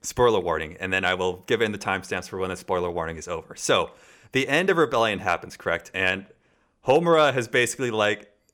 spoiler warning and then i will give in the timestamps for when the spoiler warning is over so the end of rebellion happens correct and homer has basically like